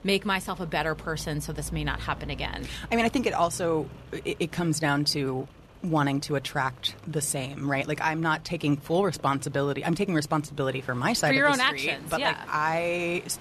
make myself a better person so this may not happen again i mean i think it also it, it comes down to wanting to attract the same, right? Like I'm not taking full responsibility. I'm taking responsibility for my side for your of the own street. Actions. But yeah. like I